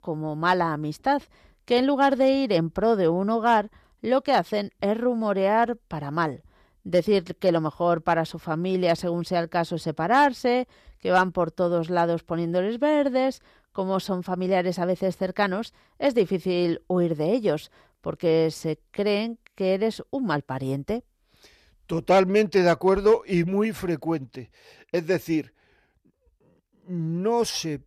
como mala amistad, que en lugar de ir en pro de un hogar, lo que hacen es rumorear para mal. Decir que lo mejor para su familia, según sea el caso, es separarse, que van por todos lados poniéndoles verdes, como son familiares a veces cercanos, es difícil huir de ellos porque se creen que eres un mal pariente. Totalmente de acuerdo y muy frecuente. Es decir, no se